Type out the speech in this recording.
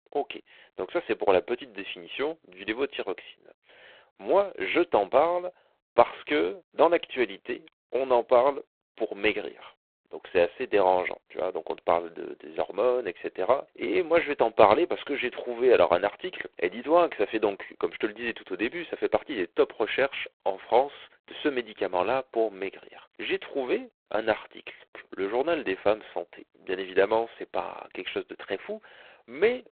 Ok, donc ça c'est pour la petite définition du lévothyroxine. Moi, je t'en parle parce que dans l'actualité, on en parle pour maigrir. Donc c'est assez dérangeant, tu vois. Donc on te parle de, des hormones, etc. Et moi je vais t'en parler parce que j'ai trouvé alors un article. Et dis-toi que ça fait donc, comme je te le disais tout au début, ça fait partie des top recherches en France de ce médicament-là pour maigrir. J'ai trouvé un article, le journal des femmes santé. Bien évidemment, c'est pas quelque chose de très fou, mais